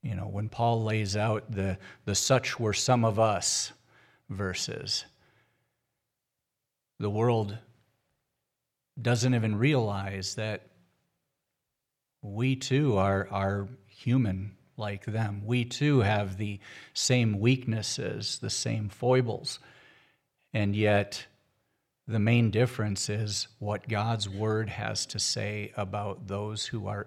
You know, when Paul lays out the, the such were some of us, Verses. The world doesn't even realize that we too are, are human like them. We too have the same weaknesses, the same foibles. And yet, the main difference is what God's word has to say about those who are